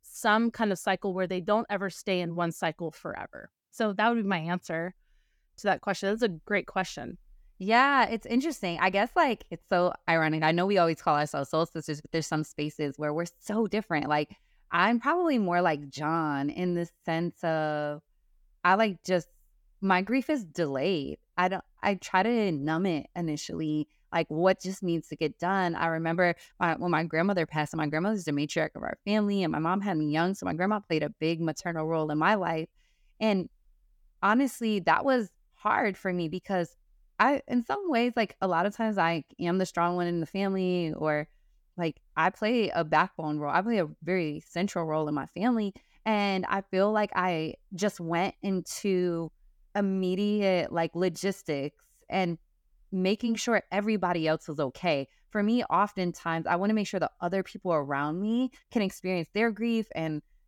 some kind of cycle where they don't ever stay in one cycle forever. So that would be my answer to that question. That's a great question. Yeah, it's interesting. I guess like it's so ironic. I know we always call ourselves soul sisters, but there's some spaces where we're so different. Like I'm probably more like John in the sense of I like just my grief is delayed. I don't. I try to numb it initially. Like what just needs to get done. I remember my, when my grandmother passed. And my grandmother is the matriarch of our family, and my mom had me young, so my grandma played a big maternal role in my life, and Honestly, that was hard for me because I, in some ways, like a lot of times, I am the strong one in the family, or like I play a backbone role. I play a very central role in my family, and I feel like I just went into immediate like logistics and making sure everybody else was okay. For me, oftentimes, I want to make sure that other people around me can experience their grief and.